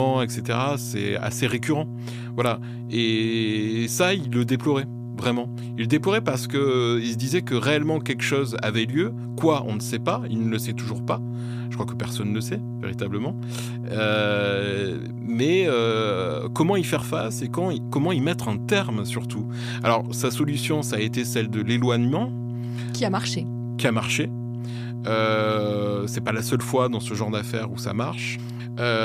etc., c'est assez récurrent. Voilà. Et ça, il le déplorait, vraiment. Il le déplorait parce qu'il se disait que réellement quelque chose avait lieu. Quoi On ne sait pas. Il ne le sait toujours pas. Je crois que personne ne le sait, véritablement. Euh, mais euh, comment y faire face et comment y, comment y mettre un terme, surtout Alors, sa solution, ça a été celle de l'éloignement. Qui a marché Qui a marché. Euh, c'est pas la seule fois dans ce genre d'affaires où ça marche.